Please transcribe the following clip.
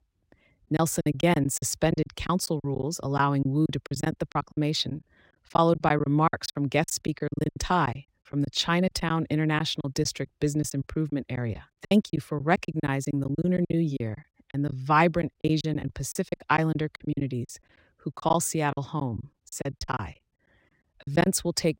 Nelson again suspended council rules allowing Wu to present the proclamation, followed by remarks from guest speaker Lin Tai from the Chinatown International District Business Improvement Area. Thank you for recognizing the Lunar New Year and the vibrant Asian and Pacific Islander communities who call Seattle home, said Tai. Events will